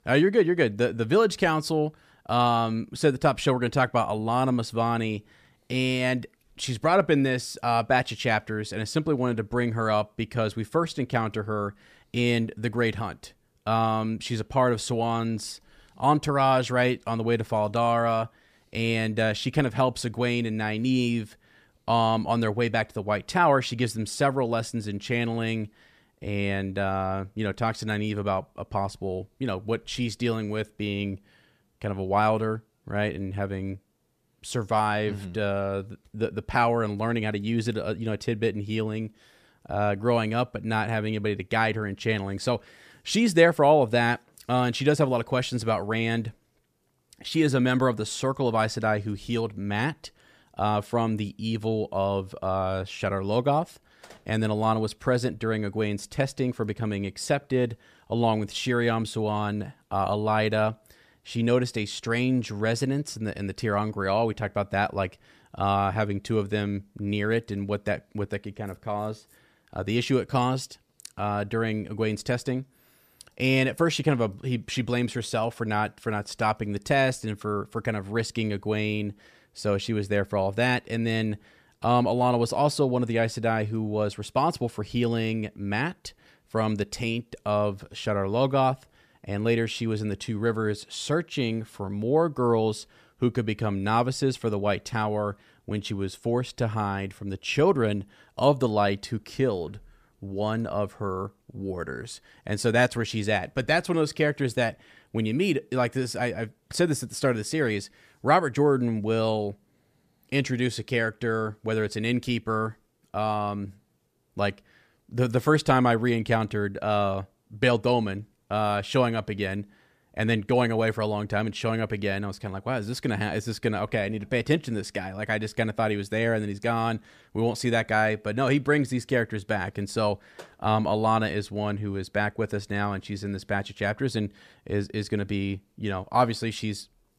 Oh, you're good, you're good. The, the village council um said so at the top of the show we're gonna talk about Alana Vani and she's brought up in this uh, batch of chapters and I simply wanted to bring her up because we first encounter her in The Great Hunt. Um, she's a part of Swan's entourage, right, on the way to Faldara. And uh, she kind of helps Egwene and Nynaeve. Um, on their way back to the White Tower, she gives them several lessons in channeling, and uh, you know talks to naive about a possible you know what she's dealing with being kind of a wilder, right, and having survived mm-hmm. uh, the the power and learning how to use it, uh, you know, a tidbit in healing, uh, growing up, but not having anybody to guide her in channeling. So she's there for all of that, uh, and she does have a lot of questions about Rand. She is a member of the Circle of Sedai who healed Matt. Uh, from the evil of uh, Shadar Logoth, and then Alana was present during Egwene's testing for becoming accepted, along with Shireen, Suan, Elida. Uh, she noticed a strange resonance in the in the Tiran-Greal. We talked about that, like uh, having two of them near it, and what that what that could kind of cause, uh, the issue it caused uh, during Egwene's testing. And at first, she kind of a, he, she blames herself for not for not stopping the test and for for kind of risking Egwene. So she was there for all of that. And then um, Alana was also one of the Aes Sedai who was responsible for healing Matt from the taint of Shadar Logoth. And later she was in the Two Rivers searching for more girls who could become novices for the White Tower when she was forced to hide from the children of the Light who killed one of her warders. And so that's where she's at. But that's one of those characters that when you meet, like this, I I've said this at the start of the series. Robert Jordan will introduce a character, whether it's an innkeeper um, like the the first time I reencountered uh bail Doman uh, showing up again and then going away for a long time and showing up again, I was kind of like wow is this gonna happen, is this gonna okay I need to pay attention to this guy like I just kind of thought he was there and then he's gone. We won't see that guy, but no, he brings these characters back and so um, Alana is one who is back with us now and she's in this batch of chapters and is is gonna be you know obviously she's